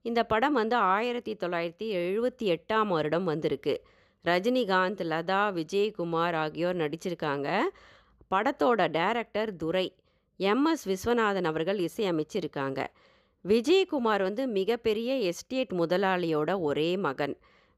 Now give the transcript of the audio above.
இந்த படம் வந்து ஆயிரத்தி தொள்ளாயிரத்தி எழுபத்தி எட்டாம் வருடம் வந்திருக்கு ரஜினிகாந்த் லதா விஜயகுமார் ஆகியோர் நடிச்சிருக்காங்க படத்தோட டைரக்டர் துரை எம் எஸ் விஸ்வநாதன் அவர்கள் இசையமைச்சிருக்காங்க விஜயகுமார் வந்து மிகப்பெரிய எஸ்டேட் முதலாளியோட ஒரே மகன்